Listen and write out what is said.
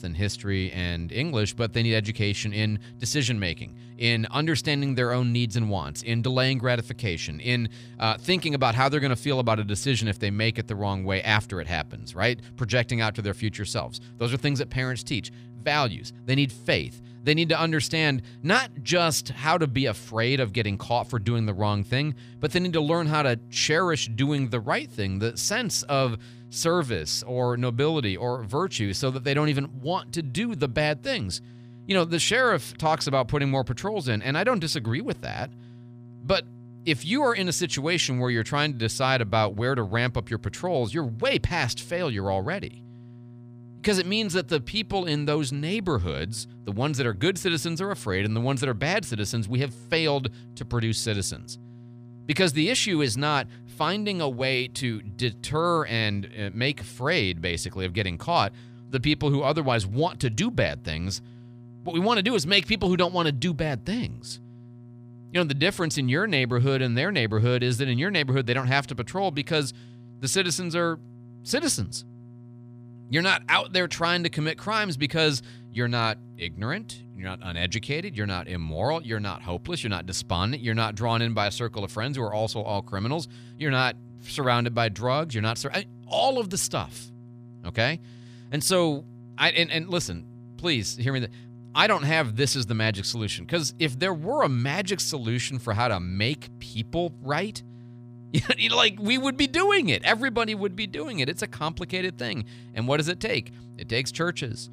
and history and English, but they need education in decision making, in understanding their own needs and wants, in delaying gratification, in uh, thinking about how they're going to feel about a decision if they make it the wrong way after it happens. Right? Projecting out to their future selves. Those are things that parents teach values. They need faith. They need to understand not just how to be afraid of getting caught for doing the wrong thing but they need to learn how to cherish doing the right thing the sense of service or nobility or virtue so that they don't even want to do the bad things you know the sheriff talks about putting more patrols in and i don't disagree with that but if you are in a situation where you're trying to decide about where to ramp up your patrols you're way past failure already because it means that the people in those neighborhoods, the ones that are good citizens, are afraid, and the ones that are bad citizens, we have failed to produce citizens. Because the issue is not finding a way to deter and make afraid, basically, of getting caught the people who otherwise want to do bad things. What we want to do is make people who don't want to do bad things. You know, the difference in your neighborhood and their neighborhood is that in your neighborhood, they don't have to patrol because the citizens are citizens you're not out there trying to commit crimes because you're not ignorant you're not uneducated you're not immoral you're not hopeless you're not despondent you're not drawn in by a circle of friends who are also all criminals you're not surrounded by drugs you're not sur- I, all of the stuff okay and so i and, and listen please hear me th- i don't have this is the magic solution because if there were a magic solution for how to make people right Like we would be doing it, everybody would be doing it. It's a complicated thing, and what does it take? It takes churches,